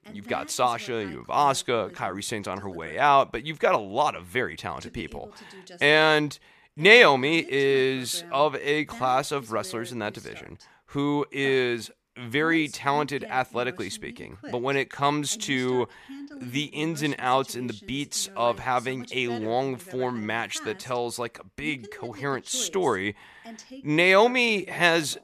you've got Sasha, you have Oscar, Kyrie Saint's on her way out, but you've got a lot of very talented people, and Naomi is of a class of wrestlers in that division who is very talented athletically speaking, but when it comes to the ins and outs and the beats of having a long form match that tells like a big coherent story, Naomi has